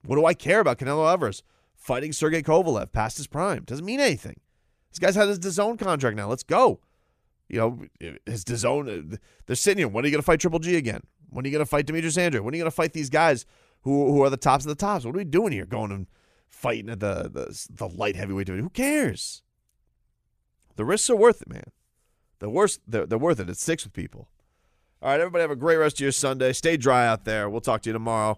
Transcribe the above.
What do I care about Canelo Evers fighting Sergey Kovalev past his prime? Doesn't mean anything. This guy's had his own contract now. Let's go. You know, his Dizone, they're sitting here. When are you going to fight Triple G again? When are you going to fight Demetrius Andrew? When are you going to fight these guys who, who are the tops of the tops? What are we doing here? Going and fighting at the, the, the light heavyweight division? Who cares? the risks are worth it man the worst, they're, they're worth it it sticks with people all right everybody have a great rest of your sunday stay dry out there we'll talk to you tomorrow